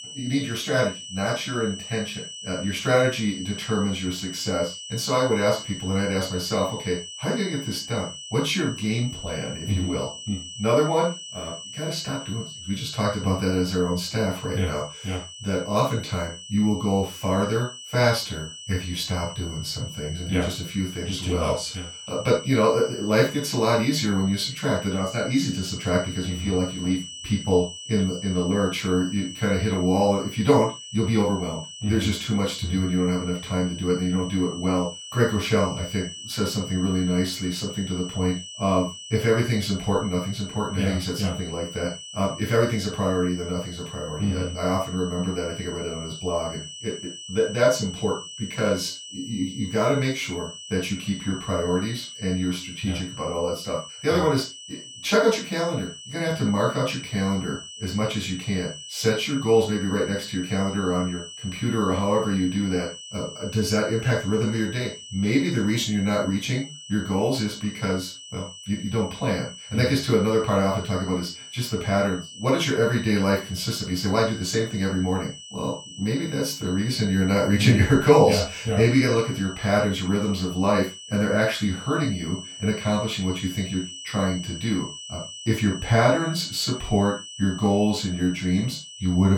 you, you need your strategy, not your intention. Uh, your strategy determines your success. And so I would ask people and I'd ask myself, okay, how are you going to get this done? What's your game plan, if mm-hmm. you will? Mm-hmm. Another one—you uh, got to stop doing things. We just talked about that as our own staff right yeah. now. Yeah. That oftentimes you will go farther, faster if you stop doing some things and yeah. do just a few things as well. Yeah. Uh, but you know, life gets a lot easier when you subtract it. Now, it's not easy to subtract because you mm-hmm. feel like you leave people in the, in the lurch, or you kind of hit a wall. If you don't, you'll be overwhelmed. Mm-hmm. There's just too much to mm-hmm. do, and you don't have enough time to do it, and you don't do it well. Greg Rochelle, I think, says something really nicely, something to the point of, if everything's important, nothing's important. I yeah, think he said something yeah. like that. Um, if everything's a priority, then nothing's a priority. Mm-hmm. I, I often remember that. I think I read it on his blog and it, it, th- that's important because you've you got to make sure that you keep your priorities and you're strategic yeah. about all that stuff. The other yeah. one is check out your calendar. You're going to have to mark out your calendar as much as you can. Set your goals maybe right next to your calendar or on your computer or however you do that. Uh, does that impact the rhythm of your day? Maybe the reason you're not reaching your goals is because, well, you, you don't plan. And mm-hmm. that gets to another part I often talk about is just the patterns. What does your everyday life consist of? You say, well, I do the same thing every morning. Well, maybe that's the reason you're not reaching mm-hmm. your goals. Yeah, yeah. Maybe you got to look at your patterns, your rhythms of life, and they're actually hurting you in accomplishing what you think you're trying to do. Uh, if your patterns support your goals and your dreams, you would